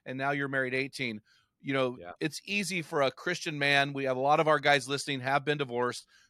and now you're married 18 you know yeah. it's easy for a christian man we have a lot of our guys listening have been divorced